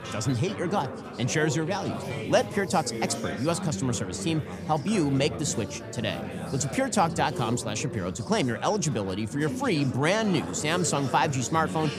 doesn't hate your guts and shares your values. Let Pure Talk's expert U.S. customer service team help you make the switch today. Go to puretalk.com slash Shapiro to claim your eligibility for your free brand new Samsung 5G smartphone